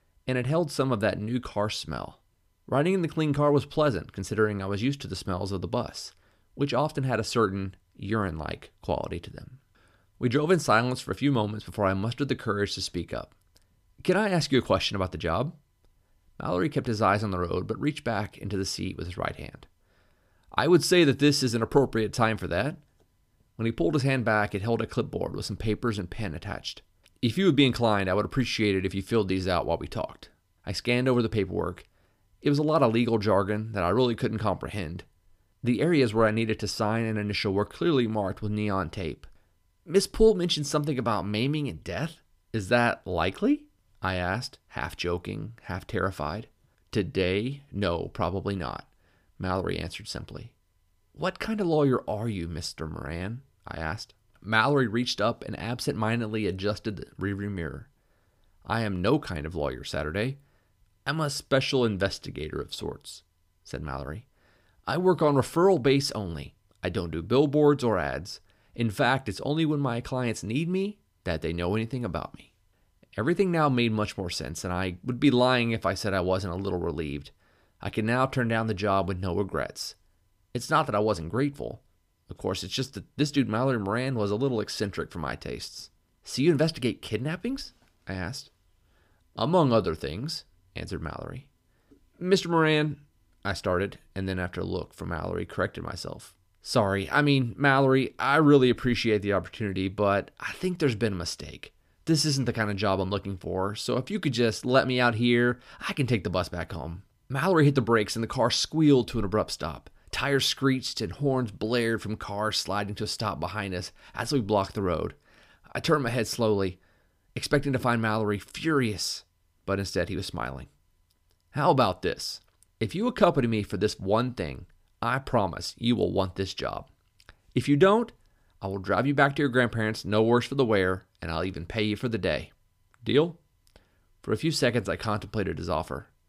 and it held some of that new car smell. Riding in the clean car was pleasant considering I was used to the smells of the bus, which often had a certain urine like quality to them. We drove in silence for a few moments before I mustered the courage to speak up. Can I ask you a question about the job? Mallory kept his eyes on the road, but reached back into the seat with his right hand. I would say that this is an appropriate time for that. When he pulled his hand back, it held a clipboard with some papers and pen attached. If you would be inclined, I would appreciate it if you filled these out while we talked. I scanned over the paperwork. It was a lot of legal jargon that I really couldn't comprehend. The areas where I needed to sign and initial were clearly marked with neon tape. Miss Poole mentioned something about maiming and death? Is that likely? I asked, half joking, half terrified. Today, no, probably not, Mallory answered simply. What kind of lawyer are you, Mr. Moran? I asked. Mallory reached up and absent mindedly adjusted the rearview mirror. I am no kind of lawyer, Saturday. I'm a special investigator of sorts, said Mallory. I work on referral base only. I don't do billboards or ads. In fact, it's only when my clients need me that they know anything about me. Everything now made much more sense and I would be lying if I said I wasn't a little relieved. I can now turn down the job with no regrets. It's not that I wasn't grateful. Of course it's just that this dude Mallory Moran was a little eccentric for my tastes. "See so you investigate kidnappings?" I asked. "Among other things," answered Mallory. "Mr. Moran," I started and then after a look from Mallory corrected myself. "Sorry. I mean, Mallory, I really appreciate the opportunity, but I think there's been a mistake." This isn't the kind of job I'm looking for, so if you could just let me out here, I can take the bus back home. Mallory hit the brakes and the car squealed to an abrupt stop. Tires screeched and horns blared from cars sliding to a stop behind us as we blocked the road. I turned my head slowly, expecting to find Mallory furious, but instead he was smiling. How about this? If you accompany me for this one thing, I promise you will want this job. If you don't, I will drive you back to your grandparents, no worse for the wear, and I'll even pay you for the day. Deal? For a few seconds, I contemplated his offer.